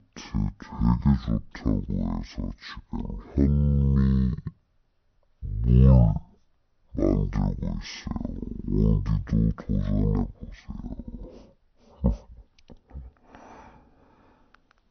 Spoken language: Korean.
되게 좋다고 해서 지금 현미물 만들고 있어요. 옹디도 도전해 보세요.